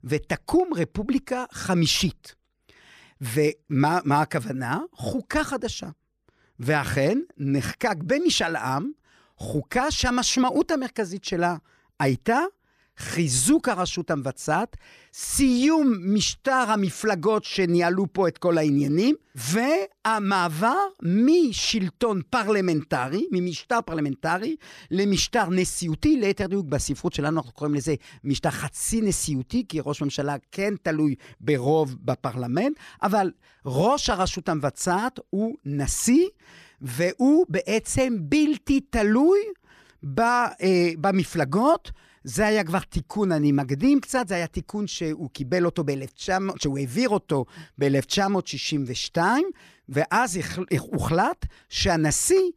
ותקום רפובליקה חמישית. ומה הכוונה? חוקה חדשה. ואכן, נחקק במשאל עם חוקה שהמשמעות המרכזית שלה הייתה חיזוק הרשות המבצעת, סיום משטר המפלגות שניהלו פה את כל העניינים, והמעבר משלטון פרלמנטרי, ממשטר פרלמנטרי, למשטר נשיאותי, ליתר דיוק בספרות שלנו אנחנו קוראים לזה משטר חצי נשיאותי, כי ראש ממשלה כן תלוי ברוב בפרלמנט, אבל ראש הרשות המבצעת הוא נשיא, והוא בעצם בלתי תלוי במפלגות. זה היה כבר תיקון, אני מקדים קצת, זה היה תיקון שהוא קיבל אותו ב-19... שהוא העביר אותו ב-1962, ואז הוחלט